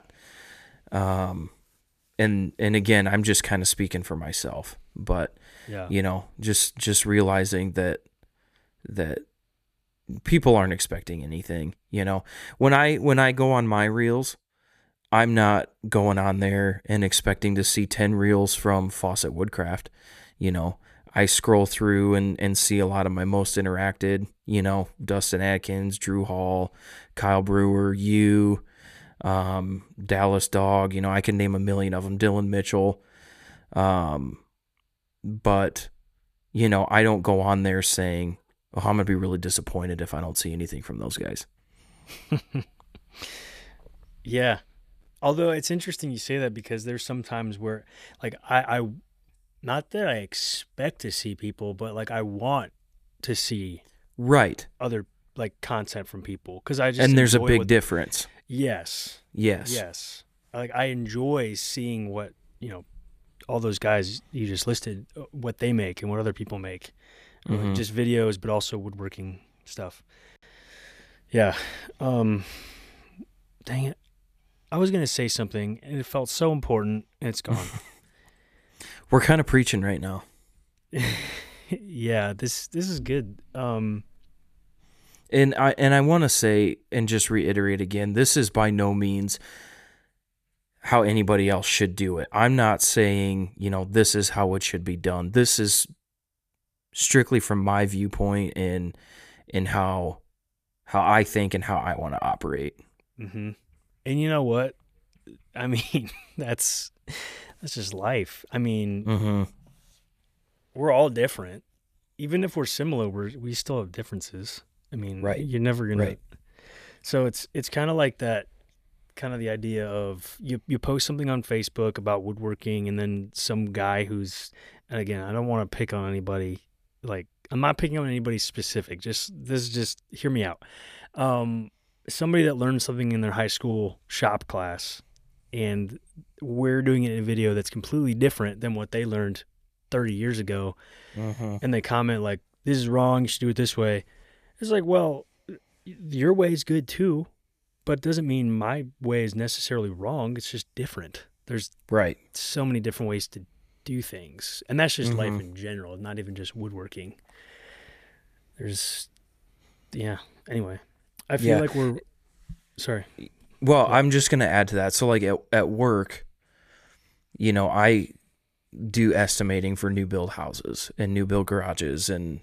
Um, and and again, I'm just kinda speaking for myself, but yeah. you know, just just realizing that that people aren't expecting anything, you know. When I when I go on my reels, I'm not going on there and expecting to see ten reels from Fawcett Woodcraft, you know. I scroll through and, and see a lot of my most interacted, you know, Dustin Atkins, Drew Hall, Kyle Brewer, you, um, Dallas Dog, you know, I can name a million of them, Dylan Mitchell. Um, But, you know, I don't go on there saying, oh, I'm going to be really disappointed if I don't see anything from those guys. yeah. Although it's interesting you say that because there's sometimes where, like, I, I, not that I expect to see people, but like I want to see right. other like content from people. Cause I just, and there's a big difference. Yes. yes. Yes. Yes. Like I enjoy seeing what, you know, all those guys you just listed, what they make and what other people make. Mm-hmm. You know, just videos, but also woodworking stuff. Yeah. Um Dang it. I was going to say something and it felt so important and it's gone. We're kind of preaching right now. yeah this this is good. Um, and I and I want to say and just reiterate again this is by no means how anybody else should do it. I'm not saying you know this is how it should be done. This is strictly from my viewpoint and in, in how how I think and how I want to operate. Mm-hmm. And you know what? I mean that's. That's just life. I mean uh-huh. we're all different. Even if we're similar, we're we still have differences. I mean right. you're never gonna right. be... So it's it's kinda like that kind of the idea of you, you post something on Facebook about woodworking and then some guy who's and again, I don't wanna pick on anybody like I'm not picking on anybody specific. Just this is just hear me out. Um, somebody that learned something in their high school shop class and we're doing it in a video that's completely different than what they learned 30 years ago uh-huh. and they comment like this is wrong you should do it this way it's like well your way is good too but it doesn't mean my way is necessarily wrong it's just different there's right so many different ways to do things and that's just uh-huh. life in general not even just woodworking there's yeah anyway i feel yeah. like we're sorry well, okay. I'm just gonna add to that. So like at, at work, you know, I do estimating for new build houses and new build garages and,